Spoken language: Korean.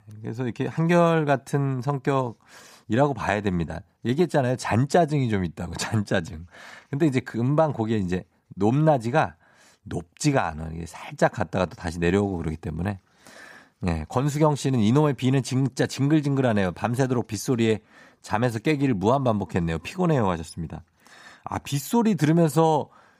이렇게 한결같은 성격, 이라고 봐야 됩니다. 얘기했잖아요. 잔짜증이 좀 있다고 잔짜증. 근데 이제 금방 고개 이제 높나지가 높지가 않아 이게 살짝 갔다가 또 다시 내려오고 그러기 때문에. 예, 네, 권수경 씨는 이놈의 비는 진짜 징글징글하네요. 밤새도록 빗소리에 잠에서 깨기를 무한 반복했네요. 피곤해요 하셨습니다. 아, 빗소리 들으면서